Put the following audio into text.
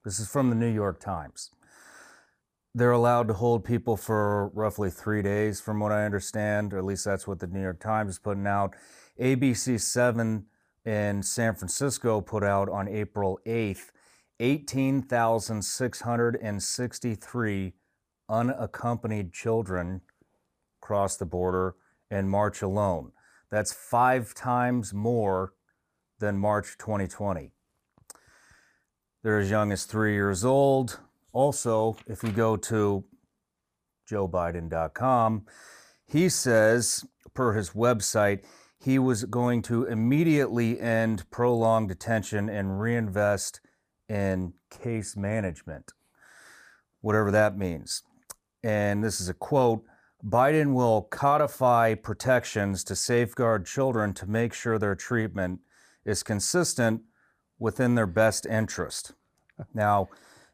This is from the New York Times they're allowed to hold people for roughly three days from what i understand or at least that's what the new york times is putting out abc 7 in san francisco put out on april 8th 18663 unaccompanied children cross the border in march alone that's five times more than march 2020 they're as young as three years old also, if you go to joebiden.com, he says, per his website, he was going to immediately end prolonged detention and reinvest in case management, whatever that means. And this is a quote Biden will codify protections to safeguard children to make sure their treatment is consistent within their best interest. Now,